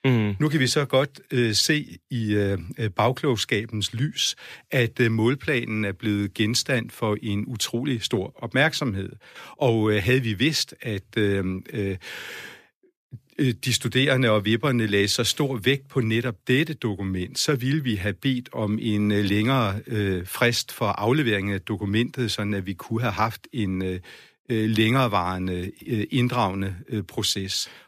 Mm. Nu kan vi så godt øh, se i øh, bagklogskabens lys, at øh, målplanen er blevet genstand for en utrolig stor opmærksomhed. Og øh, havde vi vidst, at øh, øh, de studerende og vipperne lagde så stor vægt på netop dette dokument, så ville vi have bedt om en længere øh, frist for aflevering af dokumentet, sådan at vi kunne have haft en øh, længerevarende inddragende øh, proces.